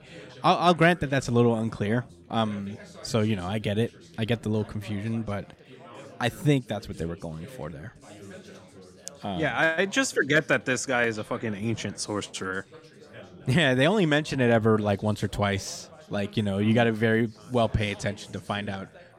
I'll, I'll grant that that's a little unclear um, so you know i get it i get the little confusion but I think that's what they were going for there. Uh, yeah, I just forget that this guy is a fucking ancient sorcerer. Yeah, they only mention it ever like once or twice. Like you know, you got to very well pay attention to find out